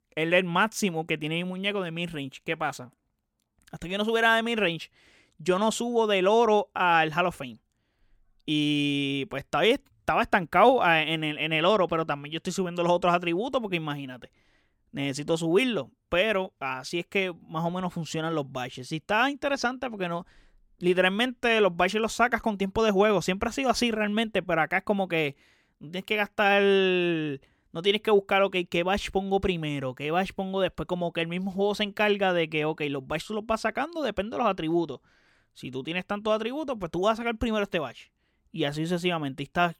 es el máximo que tiene mi muñeco de range ¿qué pasa? Hasta que no subiera de mi range, yo no subo del oro al Hall of Fame. Y pues todavía estaba estancado en el, en el oro, pero también yo estoy subiendo los otros atributos porque imagínate, necesito subirlo. Pero así es que más o menos funcionan los valles y está interesante porque no. Literalmente los valles los sacas con tiempo de juego. Siempre ha sido así realmente, pero acá es como que no tienes que gastar el. No tienes que buscar, ok, qué batch pongo primero, qué batch pongo después. Como que el mismo juego se encarga de que, ok, los batches los vas sacando, depende de los atributos. Si tú tienes tantos atributos, pues tú vas a sacar primero este batch. Y así sucesivamente. Y está